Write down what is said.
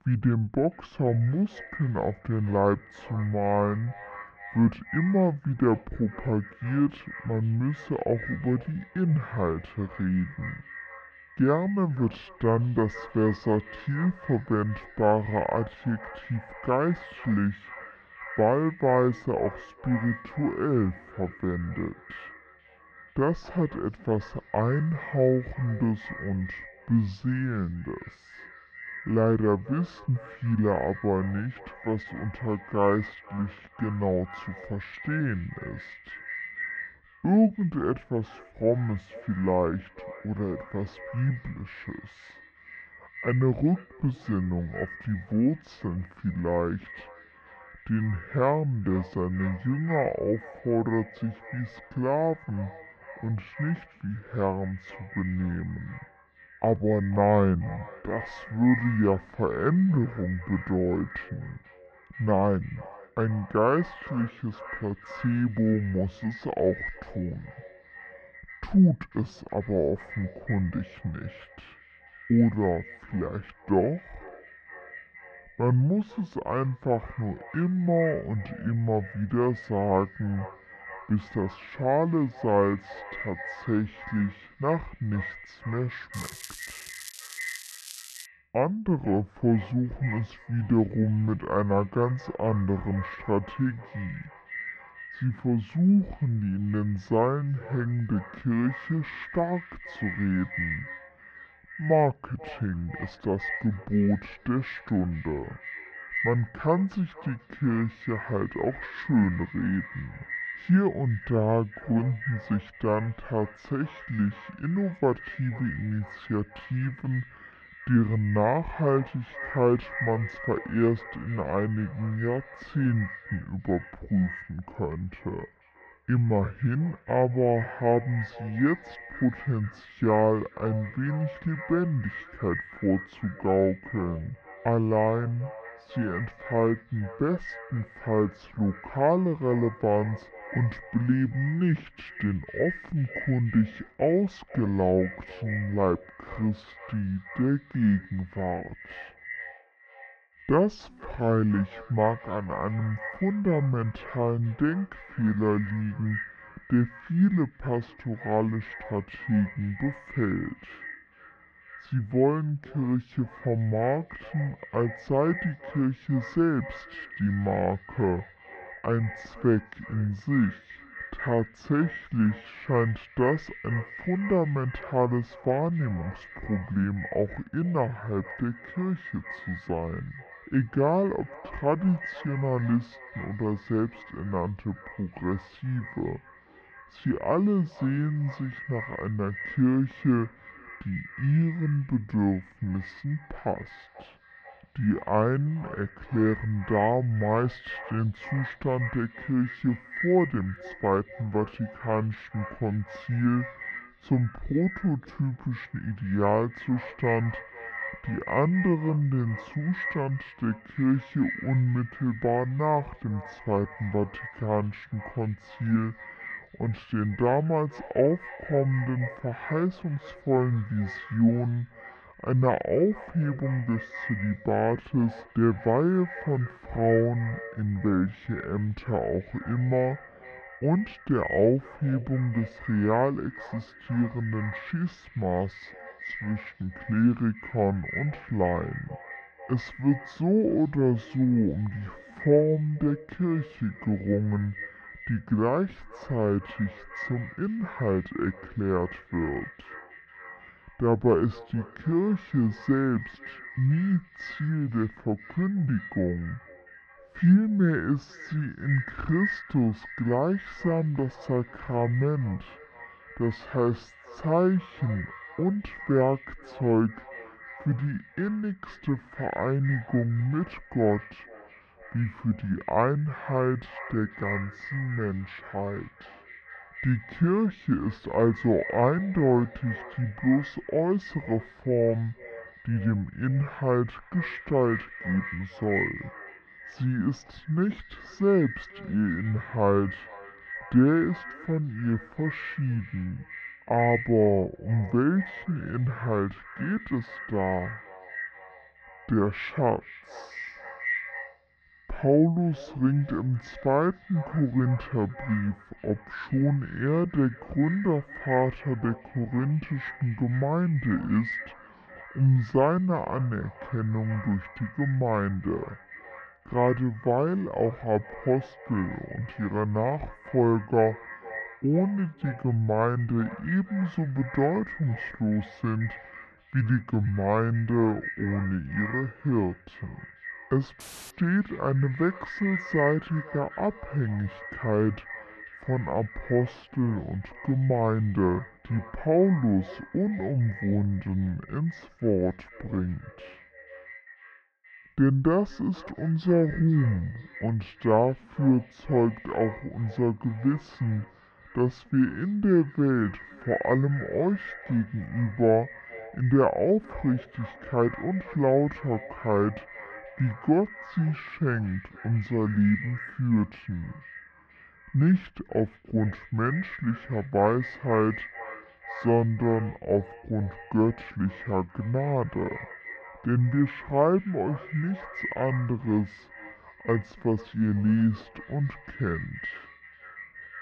wie dem Boxer Muskeln auf den Leib zu malen, wird immer wieder propagiert, man müsse auch über die Inhalte reden. Gerne wird dann das versatil verwendbare Adjektiv geistlich, wahlweise auch spirituell verwendet. Das hat etwas Einhauchendes und Beseelendes. Leider wissen viele aber nicht, was unter geistlich genau zu verstehen ist. Irgendetwas Frommes vielleicht oder etwas Biblisches. Eine Rückbesinnung auf die Wurzeln vielleicht. Den Herrn, der seine Jünger auffordert, sich wie Sklaven und nicht wie Herren zu benehmen. Aber nein, das würde ja Veränderung bedeuten. Nein, ein geistliches Placebo muss es auch tun. Tut es aber offenkundig nicht. Oder vielleicht doch? Man muss es einfach nur immer und immer wieder sagen, bis das schale Salz tatsächlich nach nichts mehr schmeckt. Andere versuchen es wiederum mit einer ganz anderen Strategie. Sie versuchen, die in den Seilen hängende Kirche stark zu reden. Marketing ist das Gebot der Stunde. Man kann sich die Kirche halt auch schön reden. Hier und da gründen sich dann tatsächlich innovative Initiativen, deren Nachhaltigkeit man zwar erst in einigen Jahrzehnten überprüfen könnte. Immerhin aber haben sie jetzt Potenzial, ein wenig Lebendigkeit vorzugaukeln. Allein sie entfalten bestenfalls lokale Relevanz und beleben nicht den offenkundig ausgelaugten Leib Christi der Gegenwart. Das freilich mag an einem fundamentalen Denkfehler liegen, der viele pastorale Strategen befällt. Sie wollen Kirche vermarkten, als sei die Kirche selbst die Marke, ein Zweck in sich. Tatsächlich scheint das ein fundamentales Wahrnehmungsproblem auch innerhalb der Kirche zu sein. Egal ob Traditionalisten oder selbsternannte Progressive, sie alle sehnen sich nach einer Kirche, die ihren Bedürfnissen passt. Die einen erklären da meist den Zustand der Kirche vor dem Zweiten Vatikanischen Konzil zum prototypischen Idealzustand, die anderen den Zustand der Kirche unmittelbar nach dem Zweiten Vatikanischen Konzil und den damals aufkommenden verheißungsvollen Visionen einer Aufhebung des Zelibates, der Weihe von Frauen, in welche Ämter auch immer, und der Aufhebung des real existierenden Schismas zwischen Klerikern und Laien. Es wird so oder so um die Form der Kirche gerungen, die gleichzeitig zum Inhalt erklärt wird. Dabei ist die Kirche selbst nie Ziel der Verkündigung, vielmehr ist sie in Christus gleichsam das Sakrament, das heißt Zeichen und Werkzeug für die innigste Vereinigung mit Gott wie für die Einheit der ganzen Menschheit. Die Kirche ist also eindeutig die bloß äußere Form, die dem Inhalt Gestalt geben soll. Sie ist nicht selbst ihr Inhalt, der ist von ihr verschieden. Aber um welchen Inhalt geht es da? Der Schatz. Paulus ringt im zweiten Korintherbrief, ob schon er der Gründervater der korinthischen Gemeinde ist, um seine Anerkennung durch die Gemeinde. Gerade weil auch Apostel und ihre Nachfolger ohne die Gemeinde ebenso bedeutungslos sind wie die Gemeinde ohne ihre Hirten. Es besteht eine wechselseitige Abhängigkeit von Apostel und Gemeinde, die Paulus unumwunden ins Wort bringt. Denn das ist unser Ruhm und dafür zeugt auch unser Gewissen, dass wir in der Welt, vor allem euch gegenüber, in der Aufrichtigkeit und Lauterkeit, wie Gott sie schenkt, unser Leben führten. Nicht aufgrund menschlicher Weisheit, sondern aufgrund göttlicher Gnade. Denn wir schreiben euch nichts anderes, als was ihr lest und kennt.